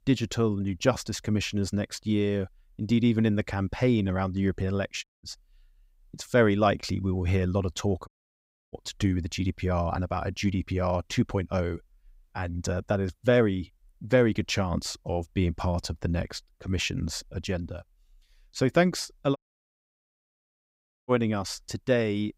digital and new justice commissioners next year. Indeed, even in the campaign around the European elections, it's very likely we will hear a lot of talk around what to do with the GDPR and about a GDPR 2.0. And uh, that is very, very good chance of being part of the next commission's agenda. So, thanks, Alana, joining us today.